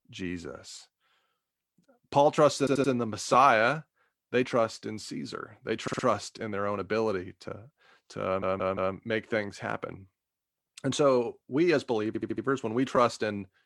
jesus paul trusts in the messiah they trust in caesar they trust in their own ability to to make things happen and so, we as believers, when we trust in